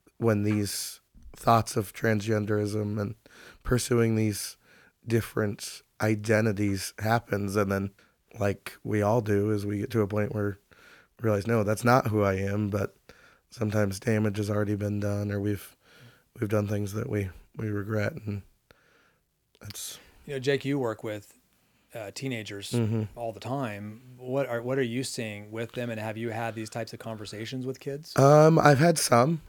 when these thoughts of transgenderism and pursuing these different identities happens, and then, like we all do, is we get to a point where we realize no, that's not who I am, but sometimes damage has already been done, or we've we've done things that we we regret, and that's you know Jake you work with. Uh, teenagers mm-hmm. all the time. What are what are you seeing with them, and have you had these types of conversations with kids? Um, I've had some.